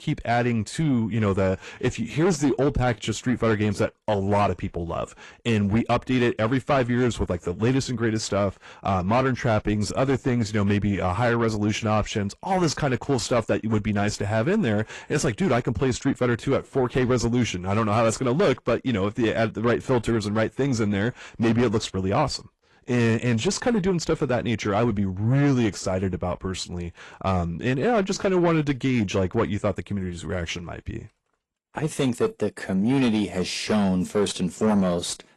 adding to you know the if you, here's the old package of Street Fighter games that a lot of people love, and we update it every five years with like the latest and greatest stuff, uh, modern trappings, other things, you know, maybe a higher resolution options, all this kind of cool stuff that would be nice to have in there. And it's like, dude, I can play Street Fighter Two at four K resolution. I don't know how that's gonna look, but you know, if they add the right filters and right things in there, maybe it looks really awesome and just kind of doing stuff of that nature i would be really excited about personally um, and, and i just kind of wanted to gauge like what you thought the community's reaction might be i think that the community has shown first and foremost